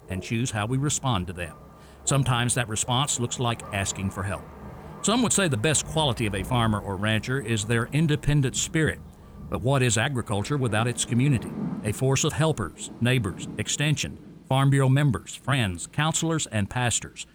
and choose how we respond to them. Sometimes that response looks like asking for help. Some would say the best quality of a farmer or rancher is their independent spirit, but what is agriculture without its community? A force of helpers, neighbors, extension, farm bureau members, friends, counselors and pastors.